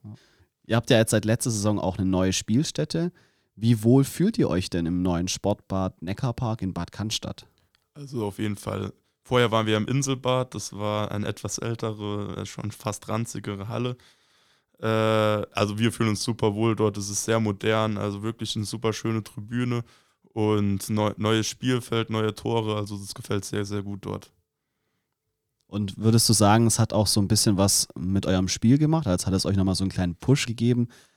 Ihr habt ja jetzt seit letzter Saison auch eine neue Spielstätte. Wie wohl fühlt ihr euch denn im neuen Sportbad Neckarpark in Bad Cannstatt? Also, auf jeden Fall. Vorher waren wir im Inselbad. Das war eine etwas ältere, schon fast ranzigere Halle. Also wir fühlen uns super wohl dort, es ist sehr modern, also wirklich eine super schöne Tribüne und neu, neues Spielfeld, neue Tore, also es gefällt sehr, sehr gut dort. Und würdest du sagen, es hat auch so ein bisschen was mit eurem Spiel gemacht, als hat es euch nochmal so einen kleinen Push gegeben,